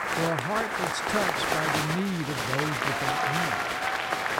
for a heart that's touched by the need of those without Him.